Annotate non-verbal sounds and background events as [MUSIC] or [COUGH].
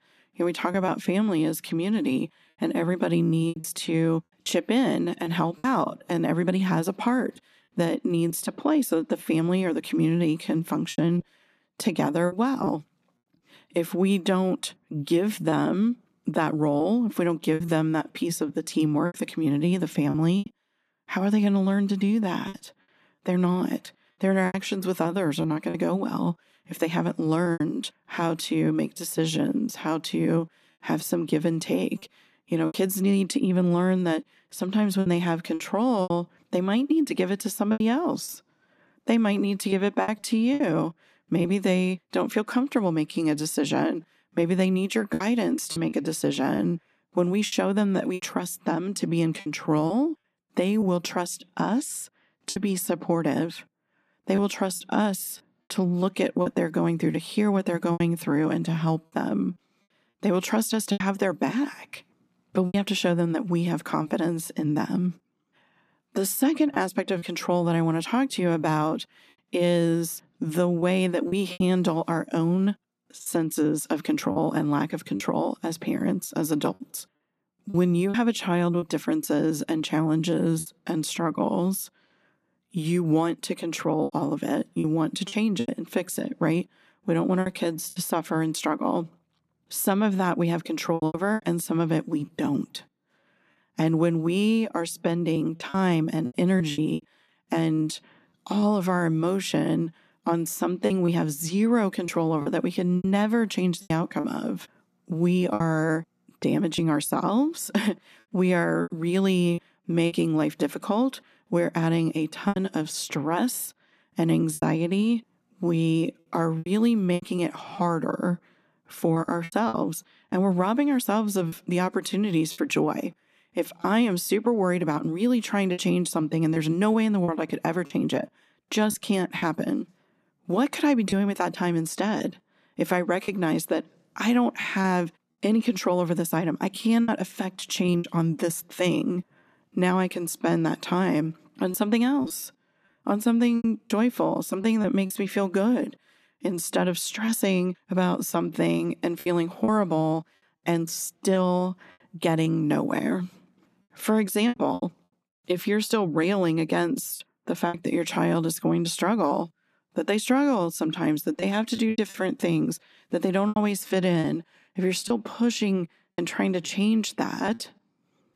here we talk about family as community and everybody needs to chip in and help out and everybody has a part that needs to play so that the family or the community can function together well if we don't give them that role if we don't give them that piece of the teamwork the community the family how are they going to learn to do that? They're not. Their interactions with others are not going to go well if they haven't learned how to make decisions, how to have some give and take. You know, kids need to even learn that sometimes when they have control, they might need to give it to somebody else. They might need to give it back to you. Maybe they don't feel comfortable making a decision. Maybe they need your guidance to make a decision. When we show them that we trust them to be in control, they will trust us to be supportive. They will trust us to look at what they're going through, to hear what they're going through, and to help them. They will trust us to have their back, but we have to show them that we have confidence in them. The second aspect of control that I want to talk to you about is the way that we handle our own senses of control and lack of control as parents, as adults. When you have a child with differences and challenges and struggles, you want to control all of it. You want to change it and fix it, right? We don't want our kids to suffer and struggle. Some of that we have control over, and some of it we don't. And when we are spending time and energy and all of our emotion on something we have zero control over that we can never change the outcome of, we are. Damaging ourselves. [LAUGHS] We are really making life difficult. We're adding a ton of stress and anxiety. We are really making it harder for ourselves and we're robbing ourselves of the opportunities for joy. If I am super worried about and really trying to change something and there's no way in the world I could ever change it, just can't happen, what could I be doing with that time instead? If I recognize that I don't have any control over this item. I cannot affect change on this thing. Now I can spend that time on something else, on something joyful, something that makes me feel good, instead of stressing about something and feeling horrible and still getting nowhere. For example, if you're still railing against the fact that your child is going to struggle, that they struggle sometimes, that they have to do different things, that they don't always fit in. If you're still pushing and trying to change that,